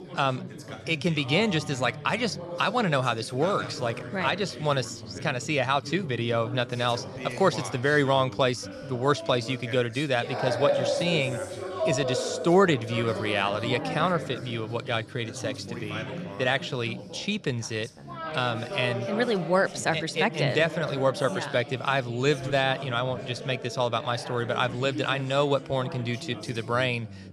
um, it can begin just as like, I just, I wanna know how this works. Like, right. I just wanna s- kinda see a how to video of nothing else. Of course, it's the very wrong place, the worst place you could go to do that, because what you're seeing is a distorted view of reality, a counterfeit view of what God created sex to be that actually cheapens it. Um and it really warps our and, perspective. It definitely warps our perspective. Yeah. I've lived that. You know, I won't just make this all about my story, but I've lived it. I know what porn can do to to the brain.